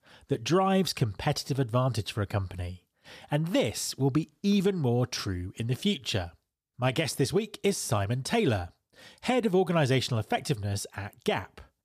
that drives competitive advantage for a company. And this will be even more true in the future. My guest this week is Simon Taylor, Head of Organizational Effectiveness at Gap.